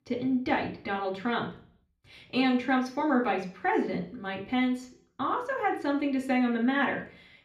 to indict Donald Trump. And Trump's former vice president, Mike Pence, also, had something to say on the matter.